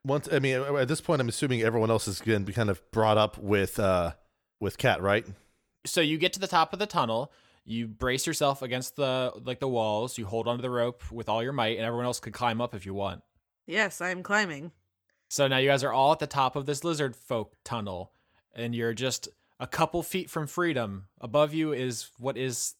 once i mean at this point i'm assuming everyone else is going to be kind of brought up with uh, with cat right so you get to the top of the tunnel you brace yourself against the like the walls you hold onto the rope with all your might and everyone else could climb up if you want yes i am climbing so now you guys are all at the top of this lizard folk tunnel and you're just a couple feet from freedom above you is what is